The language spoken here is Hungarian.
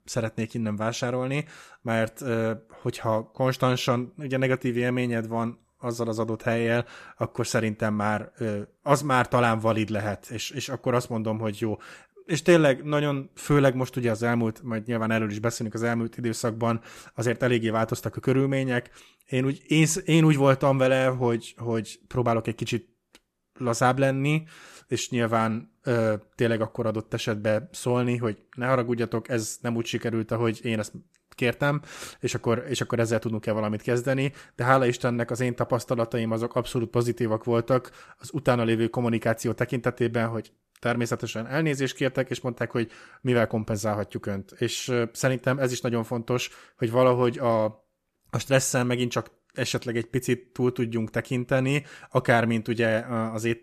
szeretnék innen vásárolni, mert hogyha konstansan, ugye negatív élményed van azzal az adott helyel, akkor szerintem már az már talán valid lehet, és, és akkor azt mondom, hogy jó, és tényleg nagyon, főleg most ugye az elmúlt, majd nyilván erről is beszélünk az elmúlt időszakban, azért eléggé változtak a körülmények. Én úgy, én, én úgy voltam vele, hogy, hogy próbálok egy kicsit lazább lenni, és nyilván ö, tényleg akkor adott esetben szólni, hogy ne haragudjatok, ez nem úgy sikerült, ahogy én ezt kértem, és akkor, és akkor ezzel tudunk-e valamit kezdeni. De hála Istennek az én tapasztalataim azok abszolút pozitívak voltak, az utána lévő kommunikáció tekintetében, hogy Természetesen elnézést kértek, és mondták, hogy mivel kompenzálhatjuk önt. És uh, szerintem ez is nagyon fontos, hogy valahogy a, a stresszen megint csak esetleg egy picit túl tudjunk tekinteni, akár mint ugye az